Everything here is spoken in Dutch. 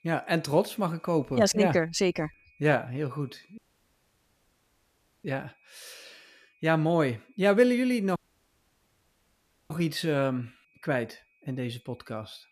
Ja, en trots mag ik kopen. Ja, zeker, ja. zeker. Ja, heel goed, ja. Ja, mooi. Ja, willen jullie nog iets uh, kwijt in deze podcast?